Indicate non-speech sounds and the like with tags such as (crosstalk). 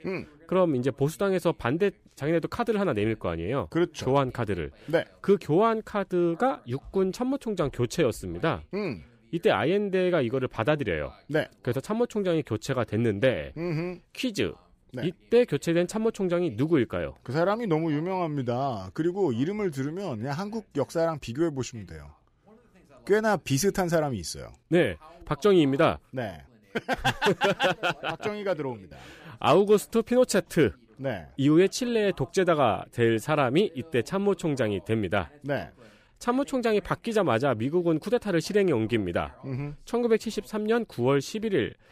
음. 그럼 이제 보수당에서 반대, 당연히 또 카드를 하나 내밀 거 아니에요. 그렇죠. 교환 카드를. 네. 그 교환 카드가 육군 참모총장 교체였습니다. 음. 이때 아 n d 가 이거를 받아들여요. 네. 그래서 참모총장이 교체가 됐는데 음흠. 퀴즈. 네. 이때 교체된 참모총장이 누구일까요? 그 사람이 너무 유명합니다. 그리고 이름을 들으면 그 한국 역사랑 비교해 보시면 돼요. 꽤나 비슷한 사람이 있어요. 네, 박정희입니다. 네, (laughs) 박정희가 들어옵니다. 아우고스트 피노체트 네. 이후에 칠레의 독재자가 될 사람이 이때 참모총장이 됩니다. 네. 참모총장이 바뀌자마자 미국은 쿠데타를 실행에 옮깁니다. 으흠. (1973년 9월 11일)